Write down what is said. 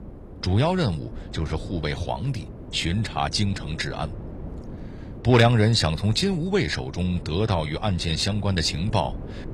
，主要任务就是护卫皇帝、巡查京城治安。不良人想从金无畏手中得到与案件相关的情报